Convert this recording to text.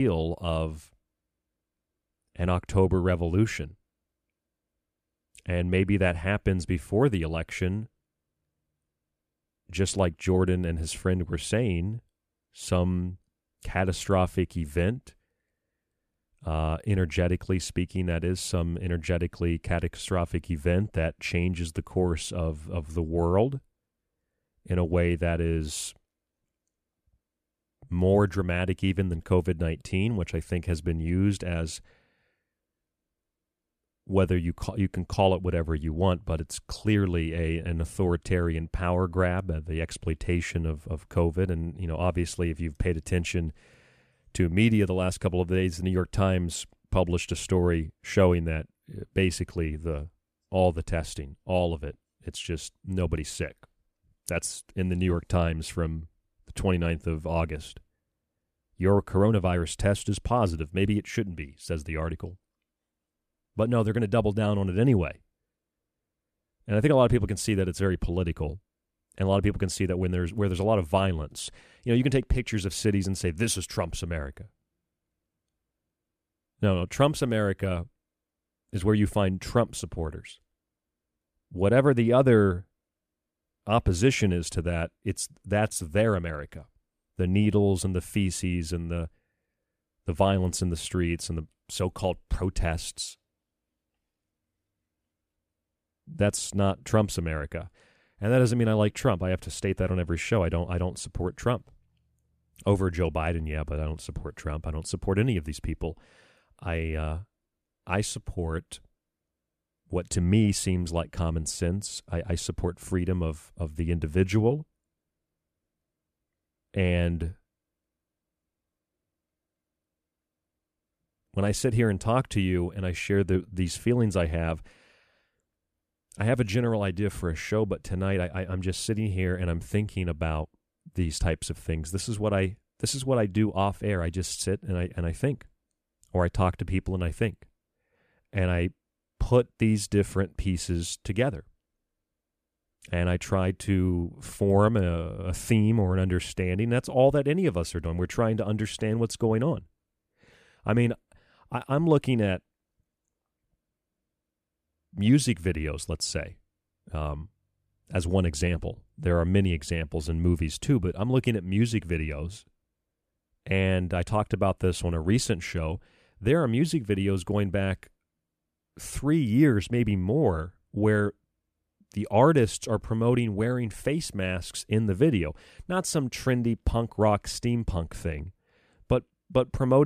of an October revolution. And maybe that happens before the election, just like Jordan and his friend were saying, some catastrophic event, uh, energetically speaking, that is some energetically catastrophic event that changes the course of, of the world in a way that is more dramatic even than COVID 19, which I think has been used as whether you call you can call it whatever you want but it's clearly a an authoritarian power grab of uh, the exploitation of of covid and you know obviously if you've paid attention to media the last couple of days the new york times published a story showing that basically the all the testing all of it it's just nobody's sick that's in the new york times from the 29th of august your coronavirus test is positive maybe it shouldn't be says the article but no, they're going to double down on it anyway. And I think a lot of people can see that it's very political. And a lot of people can see that when there's where there's a lot of violence, you know, you can take pictures of cities and say, this is Trump's America. No, no Trump's America is where you find Trump supporters. Whatever the other opposition is to that, it's that's their America. The needles and the feces and the, the violence in the streets and the so-called protests. That's not Trump's America. And that doesn't mean I like Trump. I have to state that on every show. I don't I don't support Trump. Over Joe Biden, yeah, but I don't support Trump. I don't support any of these people. I uh, I support what to me seems like common sense. I, I support freedom of, of the individual. And when I sit here and talk to you and I share the these feelings I have I have a general idea for a show, but tonight I, I, I'm just sitting here and I'm thinking about these types of things. This is what I this is what I do off air. I just sit and I and I think, or I talk to people and I think, and I put these different pieces together, and I try to form a, a theme or an understanding. That's all that any of us are doing. We're trying to understand what's going on. I mean, I, I'm looking at music videos let's say um, as one example there are many examples in movies too but i'm looking at music videos and i talked about this on a recent show there are music videos going back three years maybe more where the artists are promoting wearing face masks in the video not some trendy punk rock steampunk thing but but